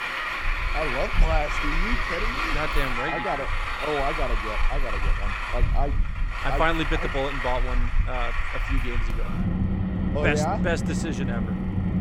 i love blasty you kidding me goddamn right i got it oh i gotta get i gotta get one like i i, I finally I, bit I, the bullet and bought one uh, a few games ago oh, best yeah? best decision ever